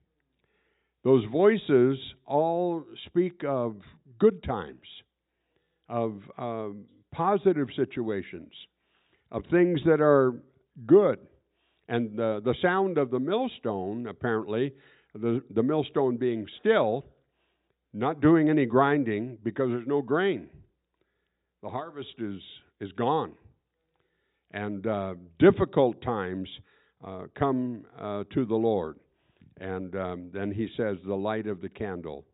Those voices all speak of good times, of uh, positive situations, of things that are good. And the, the sound of the millstone, apparently, the, the millstone being still, not doing any grinding because there's no grain. The harvest is, is gone. And uh, difficult times uh, come uh, to the Lord. And um, then he says the light of the candle